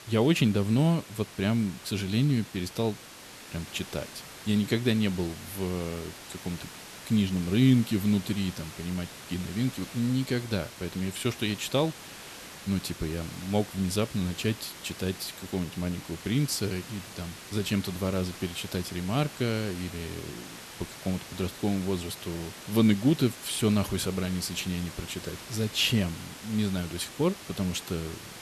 я очень давно вот прям, к сожалению, перестал прям читать. Я никогда не был в каком-то книжном рынке внутри, там, понимать, какие новинки. Никогда. Поэтому я все, что я читал, ну, типа, я мог внезапно начать читать какого-нибудь маленького принца или там зачем-то два раза перечитать ремарка или по какому-то подростковому возрасту в все нахуй собрание сочинений прочитать. Зачем? Не знаю до сих пор, потому что